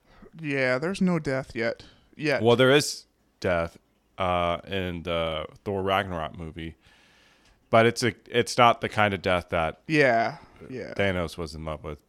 yeah there's no death yet yet well there is death Uh, in the Thor Ragnarok movie, but it's a it's not the kind of death that yeah yeah Thanos was in love with.